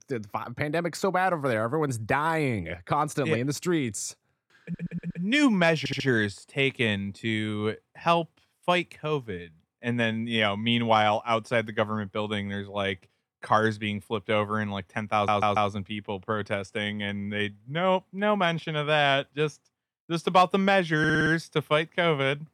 the, the pandemic's so bad over there everyone's dying constantly yeah. in the streets new measures taken to help fight covid and then you know meanwhile outside the government building there's like Cars being flipped over and like ten thousand people protesting, and they no nope, no mention of that. Just just about the measures to fight COVID.